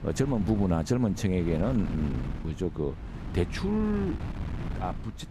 어 젊은 부부나 젊은 층에게는 음 뭐죠 그 대출 아 부채